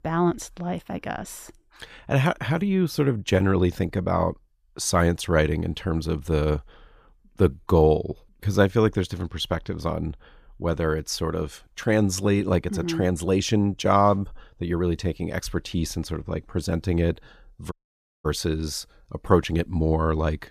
balanced life i guess and how, how do you sort of generally think about science writing in terms of the the goal because i feel like there's different perspectives on whether it's sort of translate like it's mm-hmm. a translation job that you're really taking expertise and sort of like presenting it versus approaching it more like